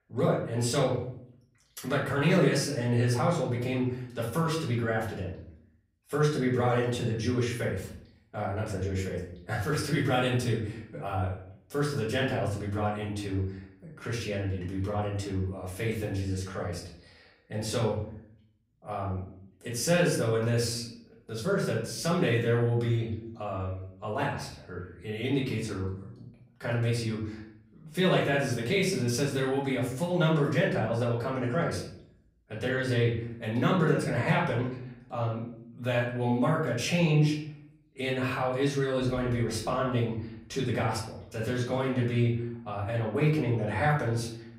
root. And so, but Cornelius and his household became the first to be grafted in. First to be brought into the Jewish faith. Uh, not to the Jewish faith. First to be brought into, uh, first of the Gentiles to be brought into Christianity, to be brought into uh, faith in Jesus Christ. And so um, it says, though, in this this verse that someday there will be um, a last, or it indicates or kind of makes you feel like that is the case, as it says there will be a full number of Gentiles that will come into Christ, that there is a, a number that's going to happen. Um, that will mark a change in how Israel is going to be responding to the gospel. That there's going to be uh, an awakening that happens